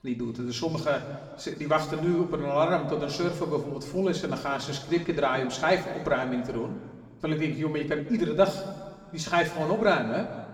niet doet. Dus Sommigen wachten nu op een alarm tot een server bijvoorbeeld vol is. En dan gaan ze een scriptje draaien om schijvenopruiming opruiming te doen. Van ik denk, joh, maar je kan iedere dag die schijf gewoon opruimen.